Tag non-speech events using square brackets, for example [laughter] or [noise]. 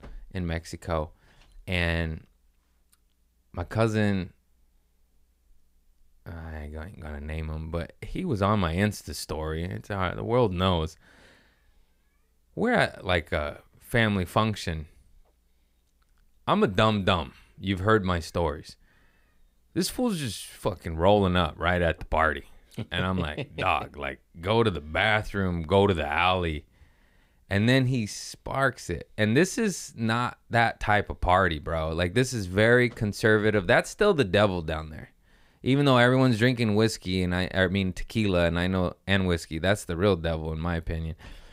in Mexico. And my cousin, I ain't going to name him, but he was on my Insta story. It's uh, The world knows. We're at like a family function. I'm a dumb dumb. You've heard my stories. This fool's just fucking rolling up right at the party. And I'm like, [laughs] dog, like go to the bathroom, go to the alley. And then he sparks it. And this is not that type of party, bro. Like this is very conservative. That's still the devil down there. Even though everyone's drinking whiskey and I I mean tequila and I know and whiskey. That's the real devil in my opinion